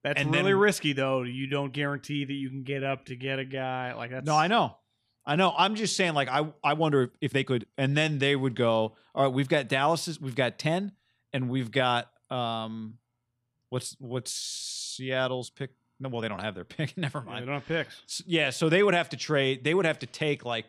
that's and really then, risky, though. You don't guarantee that you can get up to get a guy like that. No, I know, I know. I'm just saying. Like, I I wonder if they could, and then they would go. All right, we've got Dallas's. We've got ten, and we've got um, what's what's Seattle's pick? No, well, they don't have their pick. Never mind. Yeah, they don't have picks. So, yeah, so they would have to trade. They would have to take